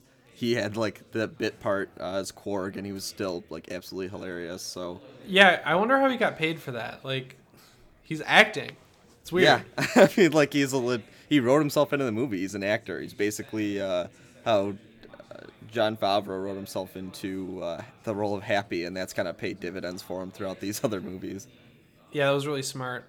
he had like the bit part uh, as Korg and he was still like absolutely hilarious. So Yeah, I wonder how he got paid for that. Like he's acting Weird. Yeah. I mean, like he's a lit, he wrote himself into the movie. He's an actor. He's basically uh, how uh, John Favreau wrote himself into uh, the role of Happy, and that's kind of paid dividends for him throughout these other movies. Yeah, that was really smart.